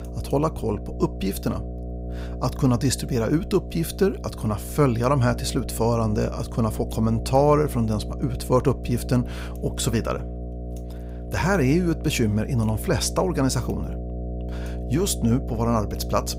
att hålla koll på uppgifterna. Att kunna distribuera ut uppgifter, att kunna följa de här till slutförande, att kunna få kommentarer från den som har utfört uppgiften och så vidare. Det här är ju ett bekymmer inom de flesta organisationer. Just nu på vår arbetsplats,